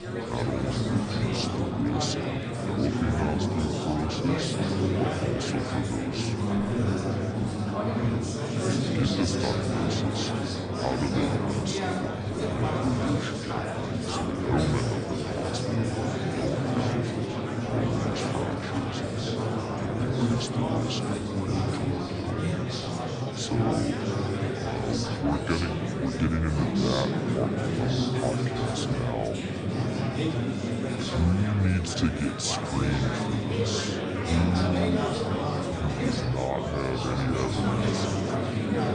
not only reduce the risk of developing osteoporosis but also for those who you know Get this diagnosis. How do they best like improve their trajectory so they don't end up in the hospital and don't have well, one of these fractures and you know increase their risk of premature mortality? So uh, we're gonna we're getting into that part of the podcast now. Who needs to get screened for this? Who who does not have any evidence of